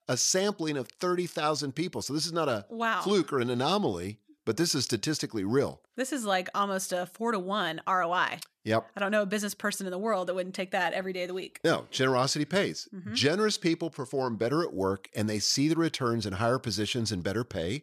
a sampling of 30,000 people. So this is not a wow. fluke or an anomaly, but this is statistically real. This is like almost a four to one ROI. Yep. I don't know a business person in the world that wouldn't take that every day of the week. No, generosity pays. Mm-hmm. Generous people perform better at work and they see the returns in higher positions and better pay.